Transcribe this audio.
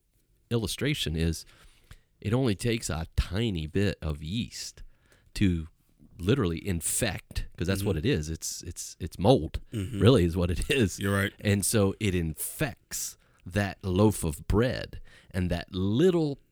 illustration is it only takes a tiny bit of yeast to literally infect because that's mm-hmm. what it is it's it's it's mold mm-hmm. really is what it is you're right and so it infects that loaf of bread and that little